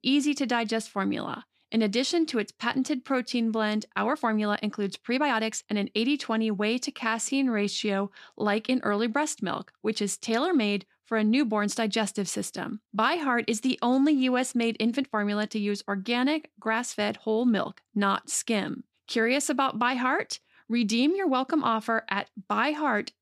easy to digest formula. In addition to its patented protein blend, our formula includes prebiotics and an 80 20 whey to casein ratio, like in early breast milk, which is tailor made for a newborn's digestive system. By Heart is the only US made infant formula to use organic, grass fed whole milk, not skim. Curious about Byheart? Redeem your welcome offer at